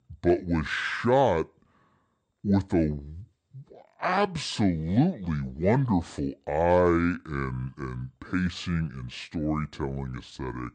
but was shot with a w- absolutely wonderful eye and, and pacing and storytelling